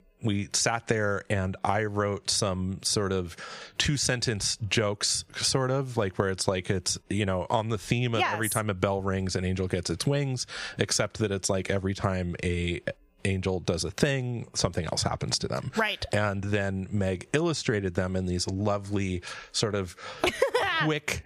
we sat there and I wrote some sort of two sentence jokes, sort of like where it's like it's, you know, on the theme of yes. every time a bell rings, an angel gets its wings, except that it's like every time a, angel does a thing something else happens to them right and then meg illustrated them in these lovely sort of quick